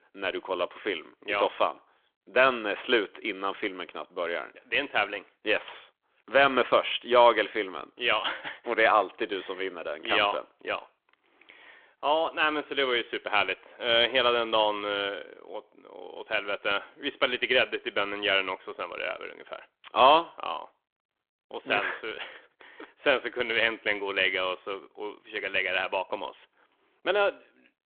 när du kollar på film ja. i soffan. Den är slut innan filmen knappt börjar. Det är en tävling. Yes. Vem är först? Jag eller filmen? Ja. Och det är alltid du som vinner den kampen. Ja. Ja, ja nej men så det var ju superhärligt. Eh, hela den dagen eh, åt, åt helvete. Vispade lite grädde i bännen järven också och sen var det över ungefär. Ja. Ja. Och sen så... sen så kunde vi äntligen gå och lägga oss och, och försöka lägga det här bakom oss. Men eh,